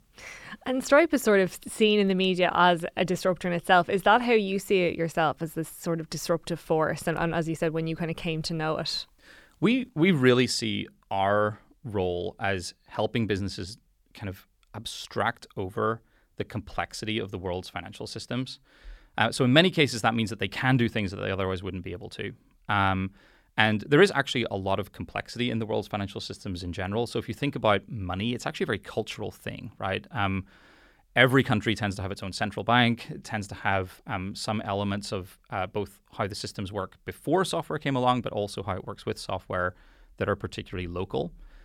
And Stripe is sort of seen in the media as a disruptor in itself. Is that how you see it yourself as this sort of disruptive force? And, and as you said, when you kind of came to know it? We, we really see our role as helping businesses kind of abstract over. The complexity of the world's financial systems. Uh, so, in many cases, that means that they can do things that they otherwise wouldn't be able to. Um, and there is actually a lot of complexity in the world's financial systems in general. So, if you think about money, it's actually a very cultural thing, right? Um, every country tends to have its own central bank, it tends to have um, some elements of uh, both how the systems work before software came along, but also how it works with software that are particularly local.